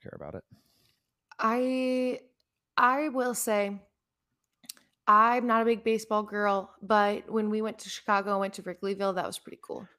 care about it i i will say I'm not a big baseball girl, but when we went to Chicago and went to Brickleyville, that was pretty cool.